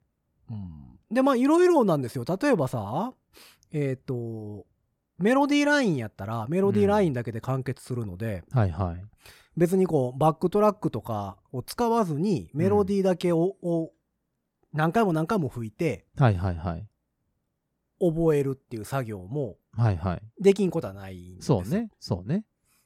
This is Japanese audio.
でまあいろいろなんですよ例えばさえっ、ー、とメロディーラインやったらメロディーラインだけで完結するので、うんはいはい、別にこうバックトラックとかを使わずにメロディーだけを、うん、何回も何回も吹いて、はいはいはい、覚えるっていう作業もできんことはないんですよ、はいはい、そうね,そうね